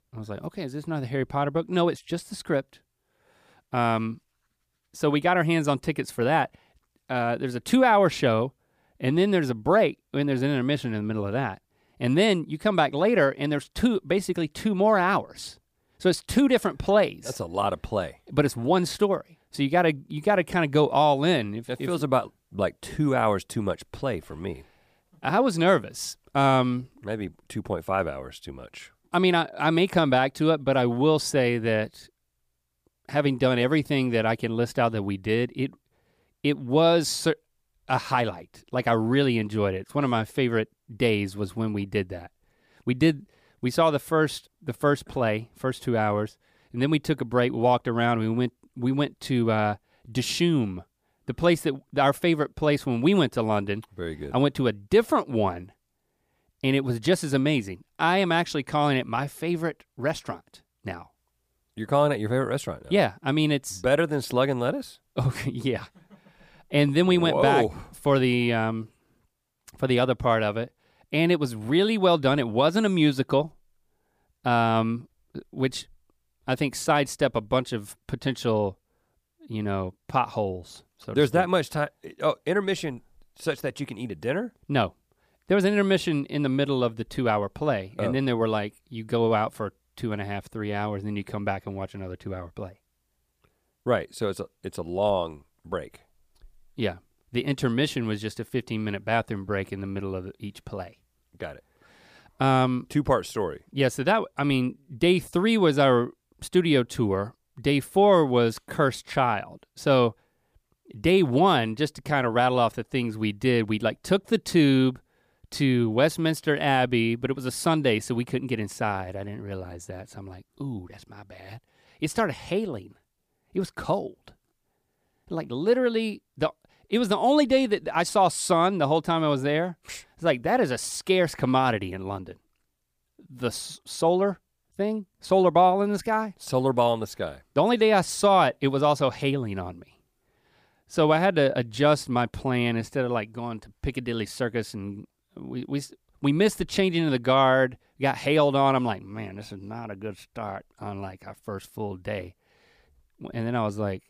I was like, okay, is this not the Harry Potter book? No, it's just the script. Um, so we got our hands on tickets for that. Uh, there's a two hour show and then there's a break and there's an intermission in the middle of that. And then you come back later, and there's two basically two more hours, so it's two different plays. That's a lot of play, but it's one story. So you got to you got to kind of go all in. If, it if, feels about like two hours too much play for me. I was nervous. Um, Maybe two point five hours too much. I mean, I I may come back to it, but I will say that having done everything that I can list out that we did, it it was a highlight. Like I really enjoyed it. It's one of my favorite days was when we did that. We did we saw the first the first play, first two hours. And then we took a break, we walked around, and we went we went to uh Shum, the place that our favorite place when we went to London. Very good. I went to a different one and it was just as amazing. I am actually calling it my favorite restaurant now. You're calling it your favorite restaurant now? Yeah. I mean it's better than Slug and lettuce? Okay, yeah and then we went Whoa. back for the, um, for the other part of it and it was really well done it wasn't a musical um, which i think sidestep a bunch of potential you know potholes so there's that much time, Oh, intermission such that you can eat a dinner no there was an intermission in the middle of the two hour play oh. and then there were like you go out for two and a half three hours and then you come back and watch another two hour play right so it's a, it's a long break yeah. The intermission was just a 15 minute bathroom break in the middle of each play. Got it. Um, Two part story. Yeah. So that, I mean, day three was our studio tour, day four was Cursed Child. So, day one, just to kind of rattle off the things we did, we like took the tube to Westminster Abbey, but it was a Sunday, so we couldn't get inside. I didn't realize that. So, I'm like, ooh, that's my bad. It started hailing, it was cold. Like, literally, the. It was the only day that I saw sun the whole time I was there. It's like, that is a scarce commodity in London. The s- solar thing, solar ball in the sky. Solar ball in the sky. The only day I saw it, it was also hailing on me. So I had to adjust my plan instead of like going to Piccadilly Circus and we, we, we missed the changing of the guard, got hailed on. I'm like, man, this is not a good start on like our first full day and then i was like